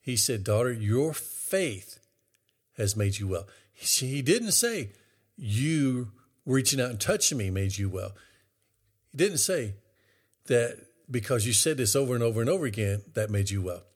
He said, Daughter, your faith has made you well. He didn't say, You reaching out and touching me made you well. He didn't say that because you said this over and over and over again, that made you well.